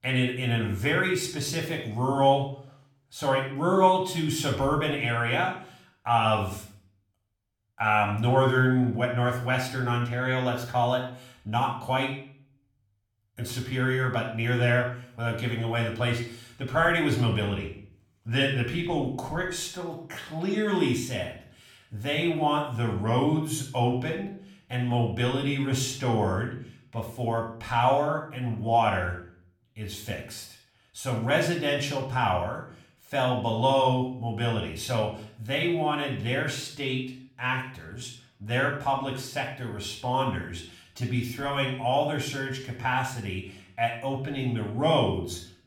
And in, in a very specific rural, sorry, rural to suburban area of um, northern, northwestern Ontario, let's call it, not quite in Superior, but near there without giving away the place, the priority was mobility. The, the people crystal clearly said they want the roads open and mobility restored before power and water is fixed. So residential power fell below mobility. So they wanted their state actors, their public sector responders, to be throwing all their surge capacity at opening the roads,